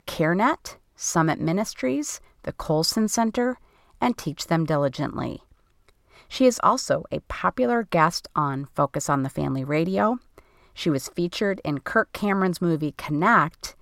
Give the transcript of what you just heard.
CareNet, Summit Ministries, the Colson Center and teach them diligently. She is also a popular guest on Focus on the Family Radio. She was featured in Kirk Cameron's movie Connect,